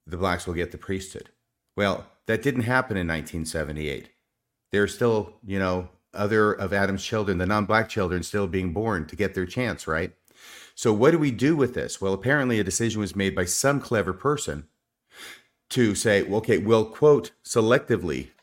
the blacks will get the priesthood. Well, that didn't happen in 1978. There are still, you know, other of Adam's children, the non black children, still being born to get their chance, right? So, what do we do with this? Well, apparently, a decision was made by some clever person to say, well, okay, we'll quote selectively